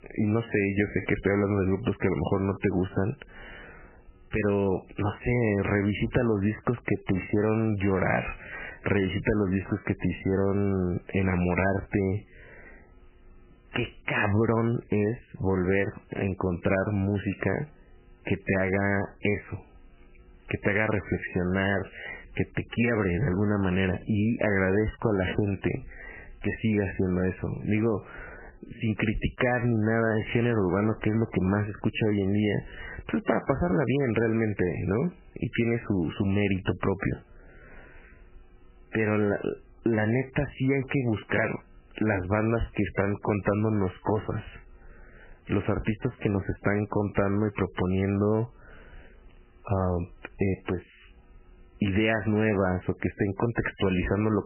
y no sé, yo sé que estoy hablando de grupos que a lo mejor no te gustan, pero no sé, revisita los discos que te hicieron llorar, revisita los discos que te hicieron enamorarte, qué cabrón es volver a encontrar música que te haga eso, que te haga reflexionar, que te quiebre de alguna manera. Y agradezco a la gente que siga haciendo eso. Digo, sin criticar ni nada, el género urbano, que es lo que más se escucha hoy en día, pues es para pasarla bien realmente, ¿no? Y tiene su, su mérito propio. Pero la, la neta sí hay que buscar las bandas que están contándonos cosas. Los artistas que nos están contando y proponiendo uh, eh, pues ideas nuevas o que estén contextualizando lo